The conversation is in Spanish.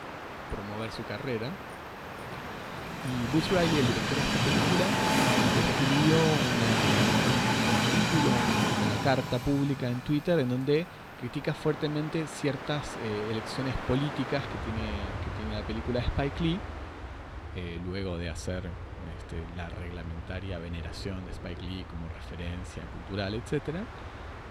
promover su carrera y Boots riley el director de esta película Escribió una, un, un artículo, un, una carta pública en Twitter, en donde critica fuertemente ciertas eh, elecciones políticas que tiene, que tiene la película Spike Lee, eh, luego de hacer este, la reglamentaria veneración de Spike Lee como referencia cultural, etc.